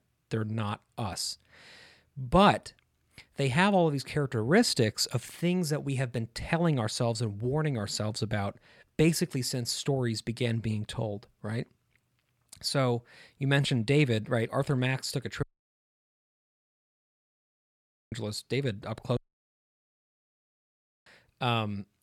they're not us. But they have all of these characteristics of things that we have been telling ourselves and warning ourselves about basically since stories began being told, right? So you mentioned David, right? Arthur Max took a trip Michelangelo's David up close Um,